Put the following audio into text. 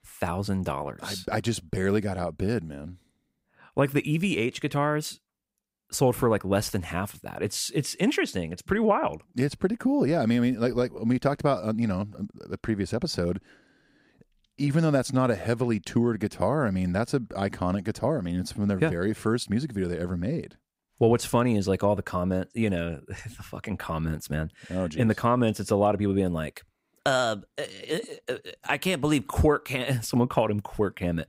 thousand dollars. I, I just barely got outbid, man. Like the EVH guitars. Sold for like less than half of that. It's it's interesting. It's pretty wild. Yeah, it's pretty cool. Yeah, I mean, I mean, like like when we talked about, you know, the previous episode. Even though that's not a heavily toured guitar, I mean, that's an iconic guitar. I mean, it's from their yeah. very first music video they ever made. Well, what's funny is like all the comments, you know, the fucking comments, man. Oh, geez. in the comments, it's a lot of people being like. Uh, I can't believe Quirk. Hamm- someone called him Quirk Hammett.